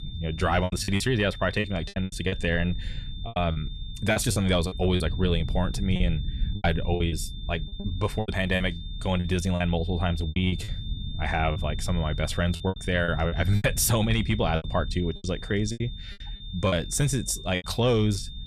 you know drive on the city streets, yeah, it's probably taking me, like ten minutes to get there. And um, that's just something that was like always like really important to me. And I'd always like before the pandemic, going to Disneyland multiple times a week. I have like some of my best friends work there. I, I've met so many people at the park too, which is like crazy. But since it's like closed,